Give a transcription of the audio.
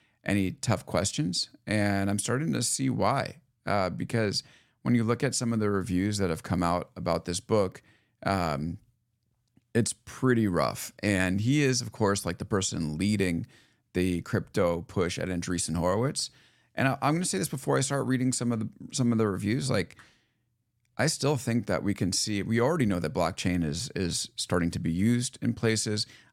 any tough questions. and I'm starting to see why uh, because when you look at some of the reviews that have come out about this book, um, it's pretty rough. and he is, of course, like the person leading the crypto push at Andreessen Horowitz. and I'm gonna say this before I start reading some of the some of the reviews like, I still think that we can see, we already know that blockchain is, is starting to be used in places.